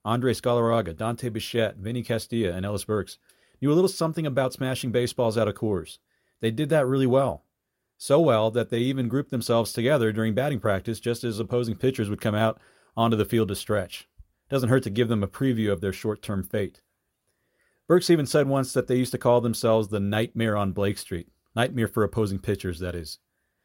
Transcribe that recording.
Andre Scalaraga, Dante Bichette, Vinny Castilla, and Ellis Burks knew a little something about smashing baseballs out of cores. They did that really well. So well that they even grouped themselves together during batting practice just as opposing pitchers would come out onto the field to stretch. It doesn't hurt to give them a preview of their short term fate. Burks even said once that they used to call themselves the nightmare on Blake Street. Nightmare for opposing pitchers, that is.